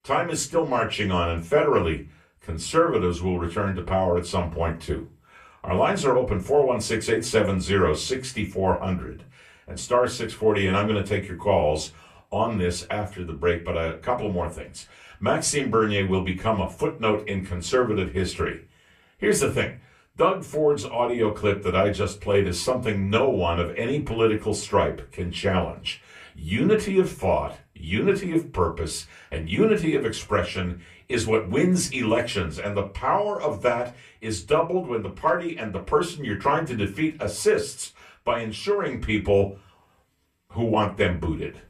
Time is still marching on, and federally, Conservatives will return to power at some point too. Our lines are open 416 870 6400 and star 640, and I'm going to take your calls on this after the break but a couple more things Maxime Bernier will become a footnote in conservative history here's the thing Doug Ford's audio clip that i just played is something no one of any political stripe can challenge unity of thought unity of purpose and unity of expression is what wins elections and the power of that is doubled when the party and the person you're trying to defeat assists by ensuring people who want them booted